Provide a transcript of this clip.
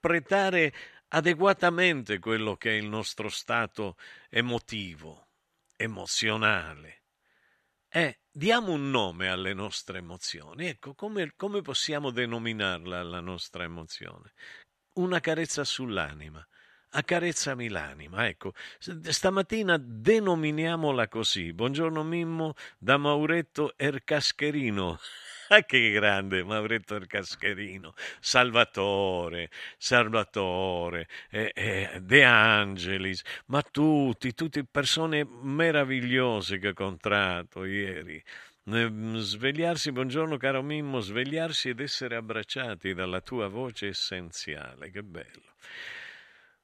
Adeguatamente quello che è il nostro stato emotivo emozionale. Eh, diamo un nome alle nostre emozioni. Ecco come, come possiamo denominarla la nostra emozione. Una carezza sull'anima. Accarezzami l'anima. Ecco st- st- stamattina, denominiamola così. Buongiorno, Mimmo da Mauretto Ercascherino. Ma ah, che grande, Mauretto del Cascherino, Salvatore, Salvatore, eh, eh, De Angelis, ma tutti, tutte persone meravigliose che ho contratto ieri. Svegliarsi, buongiorno caro Mimmo, svegliarsi ed essere abbracciati dalla tua voce essenziale, che bello.